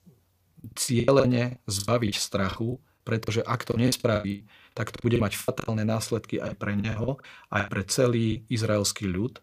uh, cieľene zbaviť strachu, pretože ak to nespraví, tak to bude mať fatálne následky aj pre neho, aj pre celý izraelský ľud.